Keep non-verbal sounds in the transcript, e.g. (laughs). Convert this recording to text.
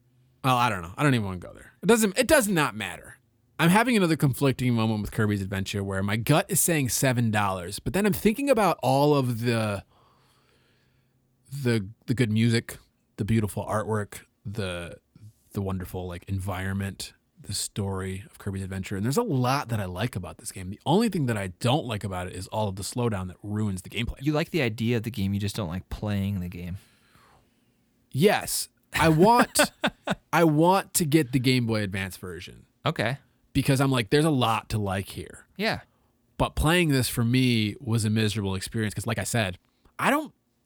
Well, I don't know. I don't even want to go there. It doesn't... It does not matter. I'm having another conflicting moment with Kirby's Adventure where my gut is saying $7, but then I'm thinking about all of the the... the good music, the beautiful artwork the the wonderful like environment the story of Kirby's adventure and there's a lot that I like about this game the only thing that I don't like about it is all of the slowdown that ruins the gameplay you like the idea of the game you just don't like playing the game yes I want (laughs) I want to get the Game Boy Advance version okay because I'm like there's a lot to like here yeah but playing this for me was a miserable experience because like I said I don't